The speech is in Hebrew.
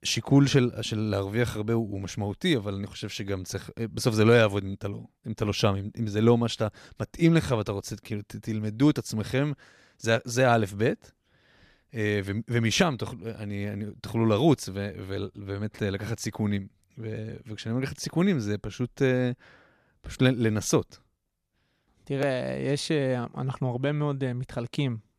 של, של להרוויח הרבה הוא, הוא משמעותי, אבל אני חושב שגם צריך, בסוף זה לא יעבוד אם אתה לא שם, אם, אם זה לא מה שאתה מתאים לך ואתה רוצה, כאילו, תלמדו את עצמכם, זה, זה א' ב', ומשם תוכל, אני, אני, תוכלו לרוץ ו, ובאמת לקחת סיכונים. ו, וכשאני אומר לקחת סיכונים, זה פשוט, פשוט לנסות. תראה, יש, אנחנו הרבה מאוד מתחלקים.